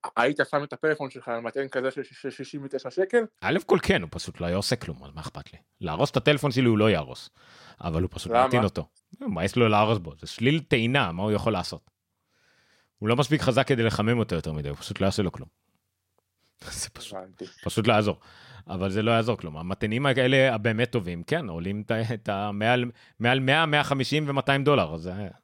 היית שם את הפלאפון שלך על מתן כזה של 69 שקל? אלף כל כן הוא פשוט לא היה עושה כלום אז מה אכפת לי, להרוס את הטלפון שלי הוא לא יהרוס. אבל הוא פשוט יתאין אותו. למה? ממייס לו להרוס בו, זה שליל טעינה מה הוא יכול לעשות. הוא לא מספיק חזק כדי לחמם אותו יותר מדי הוא פשוט לא עושה לו כלום. זה פשוט לעזור אבל זה לא יעזור כלום המתאינים האלה הבאמת טובים כן עולים את המעל מעל 100 150 ו-200 דולר זה